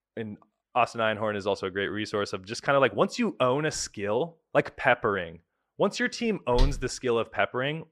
Austin Einhorn is also a great resource of just kind of like once you own a skill like peppering, once your team owns the skill of peppering,